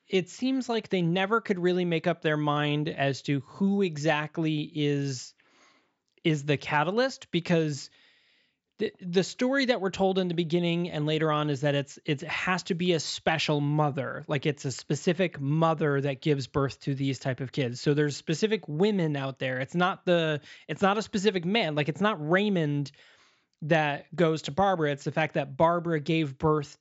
it seems like they never could really make up their mind as to who exactly is is the catalyst because the the story that we're told in the beginning and later on is that it's, it's it has to be a special mother. Like it's a specific mother that gives birth to these type of kids. So there's specific women out there. It's not the it's not a specific man. Like it's not Raymond that goes to Barbara, it's the fact that Barbara gave birth